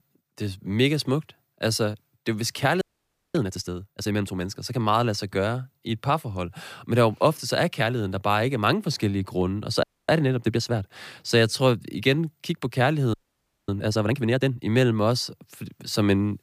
er mega smukt. Altså, det hvis kærligheden er til stede, altså imellem to mennesker, så kan meget lade sig gøre i et parforhold. Men der er ofte, så er kærligheden der bare ikke er mange forskellige grunde, og så er det netop, det bliver svært. Så jeg tror, igen, kig på kærligheden, altså hvordan kan vi nære den imellem os, for, som en